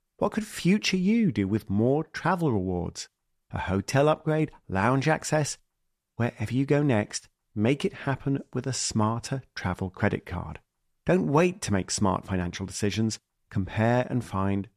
What could future you do with more travel rewards? A hotel upgrade, lounge access, wherever you go next, make it happen with a smarter travel credit card. Don't wait to make smart financial decisions. Compare and find